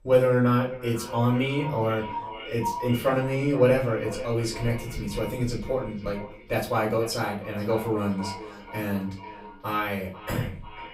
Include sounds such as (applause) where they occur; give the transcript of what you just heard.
whether or not it's on me or it's in front of me, whatever, it's always connected to me. So I think it's important like that's why I go outside and I go for runs and I (clears throat)